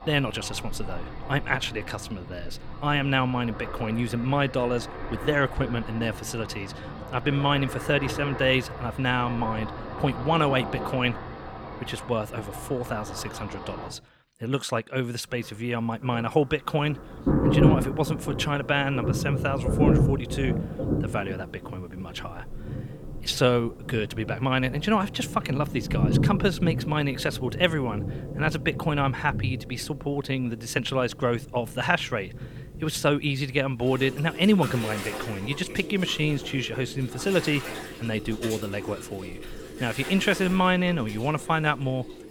They're not just a sponsor though. I'm actually a customer of theirs. I am now mining Bitcoin using my dollars with their equipment and their facilities. I've been mining for 37 days and I've now mined 0.108 Bitcoin, which is worth over $4,600. It looks like over the space of a year I might mine a whole Bitcoin. And do you know what? If it wasn't for China Ban number 7,442, the value of that Bitcoin would be much higher. It's so good to be back mining. And you know, I have just fucking love these guys. Compass makes mining accessible to everyone. And as a Bitcoin, I'm happy to be supporting the decentralized growth of the hash rate. It was so easy to get onboarded. And now anyone can mine Bitcoin. You just pick your machines, choose your hosting facility, and they do all the legwork for you. Now, if you're interested in mining or you want to find out more,